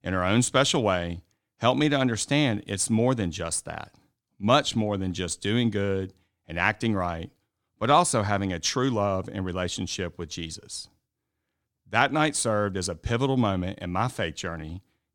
in her own special way, helped me to understand it's more than just that, much more than just doing good and acting right, but also having a true love and relationship with Jesus that night served as a pivotal moment in my faith journey